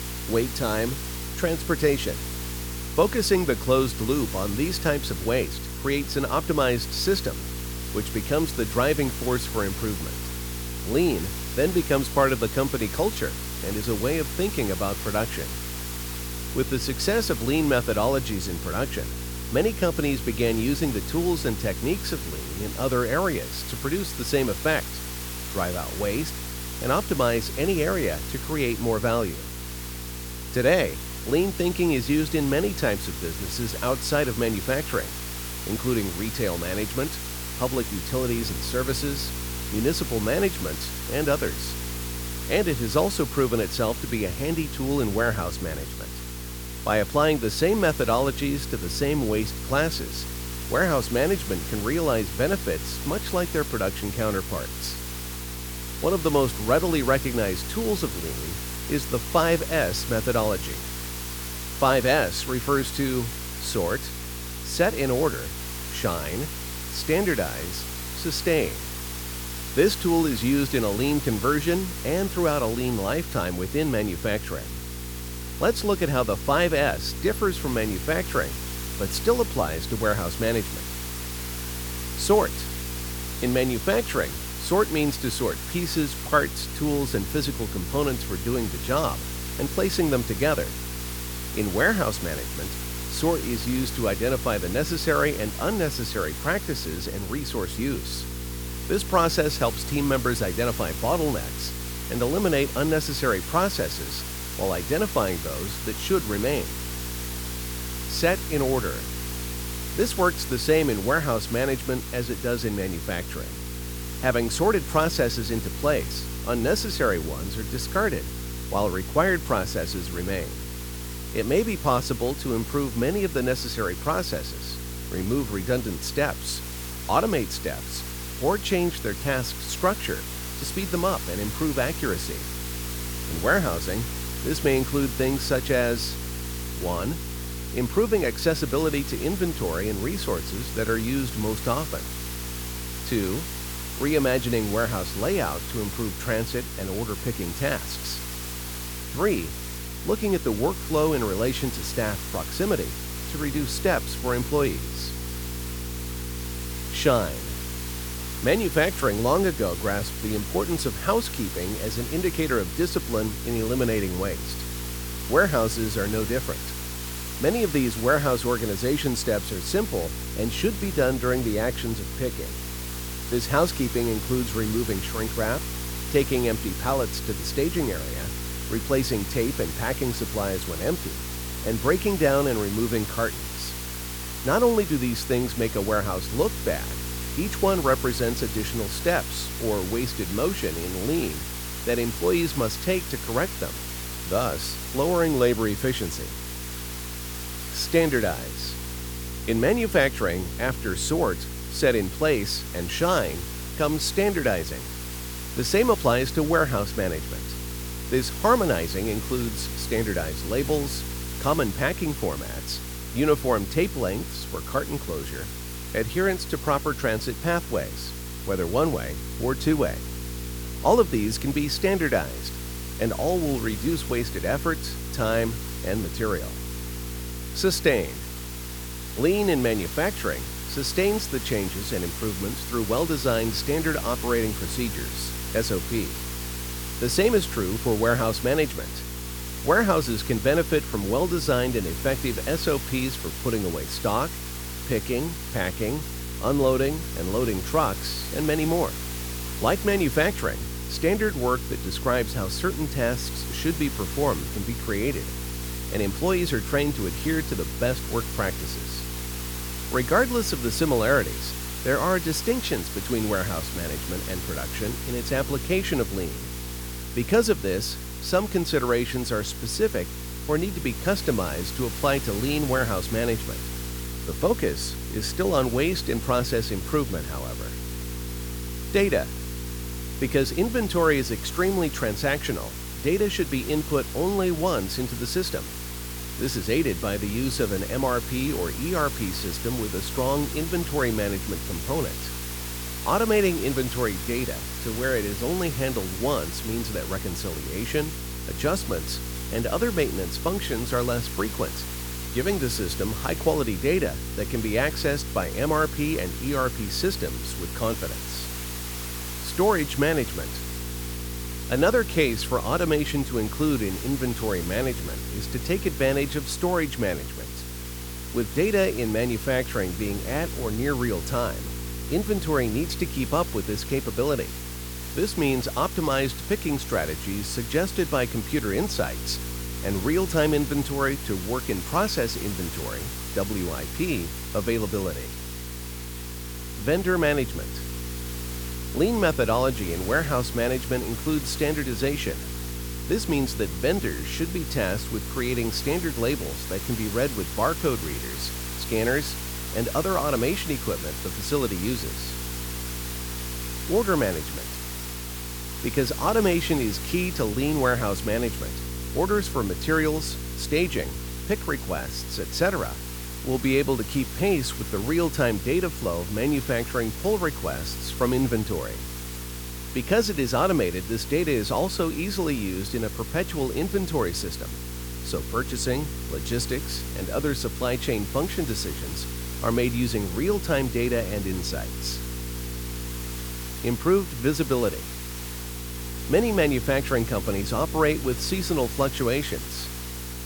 wait time, transportation. Focusing the closed loop on these types of waste creates an optimized system, which becomes the driving force for improvement. Lean, then becomes part of the company culture and is a way of thinking about production with the success of lean methodologies in production many companies began using the tools and techniques of lean in other areas to produce the same effect drive out waste and optimize any area to create more value today lean thinking is used in many types of businesses outside of manufacturing including retail management public utilities and services Municipal management, and others. And it has also proven itself to be a handy tool in warehouse management. By applying the same methodologies to the same waste classes, warehouse management can realize benefits much like their production counterparts. One of the most readily recognized tools of Lean is the 5S methodology. 5S refers to sort, set in order, shine, standardize, sustain. This tool is used in a lean conversion and throughout a lean lifetime within manufacturing. Let's look at how the 5S differs from manufacturing but still applies to warehouse management. Sort. In manufacturing, sort means to sort pieces, parts, tools, and physical components for doing the job and placing them together. In warehouse management, sort is used to identify the necessary and unnecessary practices and resource use. This process helps team members identify bottlenecks and eliminate unnecessary processes while identifying those that should remain. Set in order. This works the same in warehouse management as it does in manufacturing. Having sorted processes into place, unnecessary ones are discarded while required processes remain. It may be possible to improve many of the necessary processes, remove redundant steps, automate steps, or change their task structure to speed them up and improve accuracy. In warehousing, this may include things such as 1. Improving accessibility to inventory and resources that are used most often, 2. Reimagining warehouse layout to improve transit and order picking tasks, 3. Looking at the workflow in relation to staff proximity to reduce steps for employees. Shine Manufacturing long ago grasped the importance of housekeeping as an indicator of discipline in eliminating waste. Warehouses are no different. Many of these warehouse organization steps are simple and should be done during the actions of picking. This housekeeping includes removing shrink wrap, taking empty pallets to the staging area, replacing tape and packing supplies when empty, and breaking down and removing cartons. Not only do these things make a warehouse look bad, each one represents additional steps or wasted motion in lean that employees must take to correct them thus lowering labor efficiency standardize in manufacturing after sort set in place and shine comes standardizing the same applies to warehouse management this harmonizing includes standardized labels common packing formats uniform tape lengths for carton closure adherence to proper transit pathways whether one way or two way all of these can be standardized and all will reduce wasted effort time and material sustain lean in manufacturing sustains the changes and improvements through well designed standard operating procedures sop the same is true for warehouse management warehouses can benefit from well designed and effective sops for putting away stock Picking, packing, unloading, and loading trucks, and many more. Like manufacturing, standard work that describes how certain tasks should be performed can be created, and employees are trained to adhere to the best work practices. Regardless of the similarities, there are distinctions between warehouse management and production in its application of lean. Because of this, some considerations are specific or need to be customized to apply to lean warehouse management. The focus is still on waste and process improvement, however. Data. Because inventory is extremely transactional, data should be input only once into the system. This is aided by the use of an MRP or ERP system with a strong inventory management component. Automating inventory data to where it is only handled once means that reconciliation, adjustments, and other maintenance functions are less frequent. Giving the system high quality data that can be accessed by MRP and ERP systems with confidence. Storage Management Another case for automation to include in inventory management is to take advantage of storage management. With data in manufacturing being at or near real time, inventory needs to keep up with this capability. This means optimized picking strategies suggested by Computer Insights. And real time inventory to work in process inventory, WIP, availability. Vendor management Lean methodology in warehouse management includes standardization. This means that vendors should be tasked with creating standard labels that can be read with barcode readers, scanners, and other automation equipment the facility uses. Order management Because automation is key to lean warehouse management, Orders for materials, staging, pick requests, etc., will be able to keep pace with the real time data flow of manufacturing pull requests from inventory. Because it is automated, this data is also easily used in a perpetual inventory system, so purchasing, logistics, and other supply chain function decisions are made using real time data and insights. Improved Visibility Many manufacturing companies operate with seasonal fluctuations.